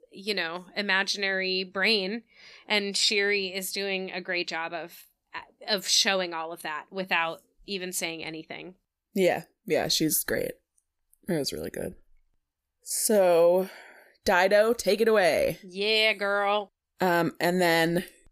you know, imaginary brain. And Shiri is doing a great job of of showing all of that without even saying anything. Yeah. Yeah. She's great. It was really good, so Dido, take it away. yeah, girl. um, and then